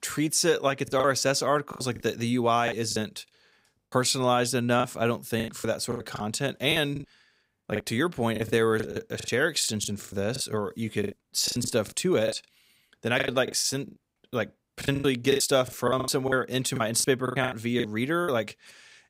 treats it like it's RSS articles, like the, the UI isn't personalized enough, I don't think, for that sort of content. And like to your point, if there was a, a share extension for this or you could send stuff to it, then I could like send like potentially get stuff from somewhere into my instapaper account via Reader, like